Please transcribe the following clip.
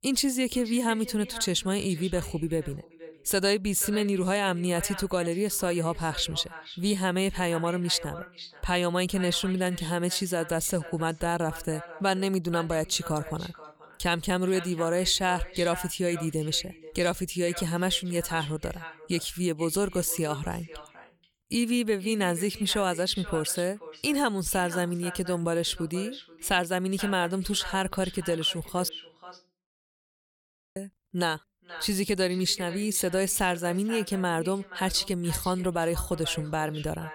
این چیزیه که وی هم میتونه تو چشمای ایوی به خوبی ببینه. صدای بیسیم نیروهای امنیتی تو گالری سایه ها پخش میشه. وی همه پیاما رو میشنوه. پیامایی که نشون میدن که همه چیز از دست حکومت در رفته و نمیدونم باید چیکار کنم. کم کم روی دیواره شهر گرافیتی دیده میشه. گرافیتی که همشون یه طرح رو دارن. یک وی بزرگ و سیاه رنگ. ای وی به وی نزدیک میشه و ازش میپرسه این همون سرزمینیه که دنبالش بودی؟ سرزمینی که مردم توش هر کاری که دلشون خواست نه. چیزی که داری میشنوی صدای سرزمینیه که مردم هرچی که میخوان رو برای خودشون برمیدارن.